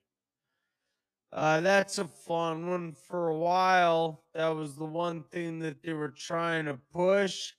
uh, that's a fun one for a while. That was the one thing that they were trying to push